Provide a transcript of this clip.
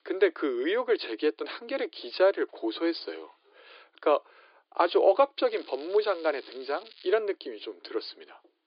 근데 그 의혹을 제기했던 한결의 기자를 고소했어요. 그러니까 아주 억압적인 법무장관의 등장? 이런 느낌이 좀 들었습니다.